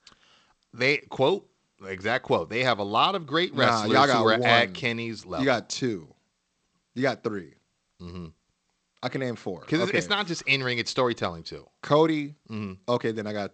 They quote exact quote. They have a lot of great nah, wrestlers y'all got who are one. at Kenny's level. You got two. You got three. Mm-hmm. I can name four. Because okay. it's not just in-ring, it's storytelling too. Cody. Mm-hmm. Okay, then I got